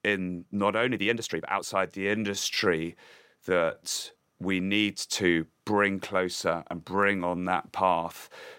in not only the industry but outside the industry that we need to bring closer and bring on that path